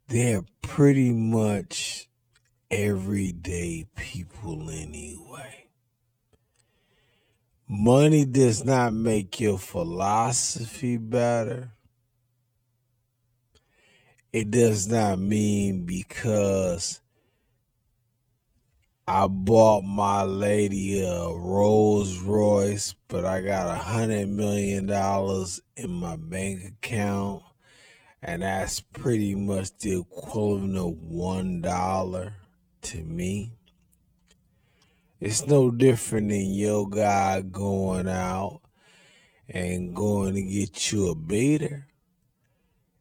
They're pretty much everyday people anyway. Money does not make your philosophy better. It does not mean because I bought my lady a Rolls Royce, but I got a hundred million dollars in my bank account. And that's pretty much the equivalent of $1 to me. It's no different than your guy going out and going to get you a beater.